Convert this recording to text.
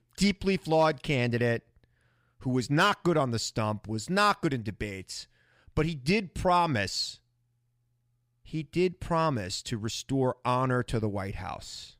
deeply flawed candidate. Who was not good on the stump, was not good in debates, but he did promise, he did promise to restore honor to the White House.